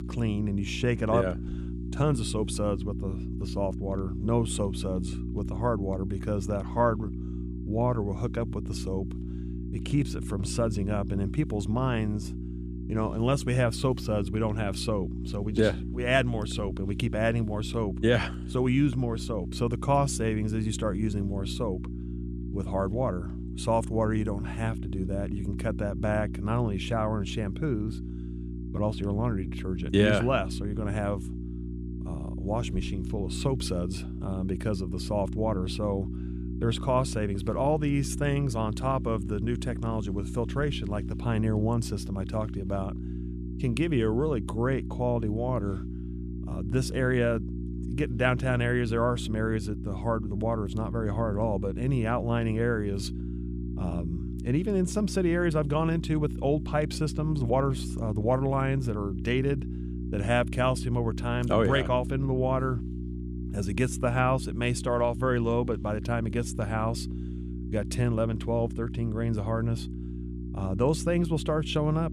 clean, and you shake it yeah. up, tons of soap suds with the the soft water, no soap suds with the hard water because that hard Water will hook up with the soap. It keeps it from sudsing up. And in people's minds, you know, unless we have soap suds, we don't have soap. So we just, yeah. we add more soap and we keep adding more soap. Yeah. So we use more soap. So the cost savings is you start using more soap with hard water. Soft water, you don't have to do that. You can cut that back. Not only shower and shampoos, but also your laundry detergent. Yeah. Use less or you're going to have uh, a wash machine full of soap suds uh, because of the soft water. So. There's cost savings, but all these things on top of the new technology with filtration, like the Pioneer One system I talked to you about, can give you a really great quality water. Uh, this area, getting downtown areas, there are some areas that the hard, the water is not very hard at all, but any outlining areas, um, and even in some city areas I've gone into with old pipe systems, waters, uh, the water lines that are dated that have calcium over time that oh, yeah. break off into the water as it gets to the house it may start off very low but by the time it gets to the house you got 10 11 12 13 grains of hardness uh, those things will start showing up